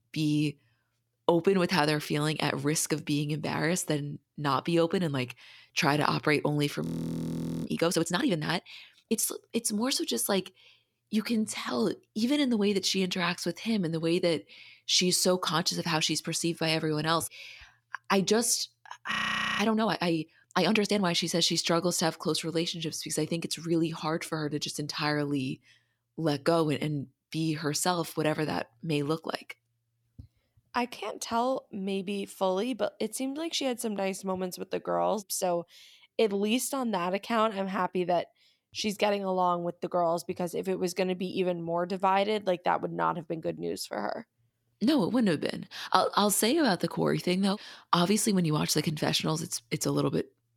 be open with how they're feeling at risk of being embarrassed than not be open. And like, try to operate only from ego so it's not even that it's it's more so just like you can tell even in the way that she interacts with him and the way that she's so conscious of how she's perceived by everyone else i just i don't know i i, I understand why she says she struggles to have close relationships because i think it's really hard for her to just entirely let go and, and be herself whatever that may look like I can't tell maybe fully, but it seemed like she had some nice moments with the girls. So at least on that account, I'm happy that she's getting along with the girls because if it was gonna be even more divided, like that would not have been good news for her. No, it wouldn't have been. I'll I'll say about the Corey thing though. Obviously, when you watch the confessionals, it's it's a little bit,